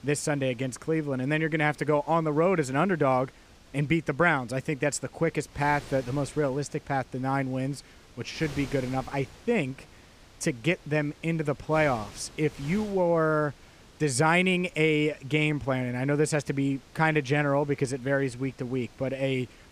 this sunday against cleveland and then you're going to have to go on the road as an underdog and beat the browns i think that's the quickest path that the most realistic path the nine wins which should be good enough i think to get them into the playoffs if you were designing a game plan and i know this has to be kind of general because it varies week to week but a